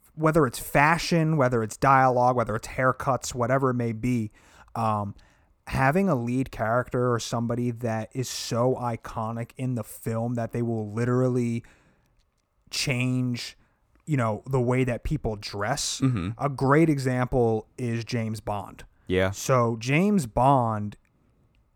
whether it's fashion, whether it's dialogue, whether it's haircuts, whatever it may be, um, having a lead character or somebody that is so iconic in the film that they will literally change, you know, the way that people dress. Mm-hmm. A great example is James Bond. Yeah. So James Bond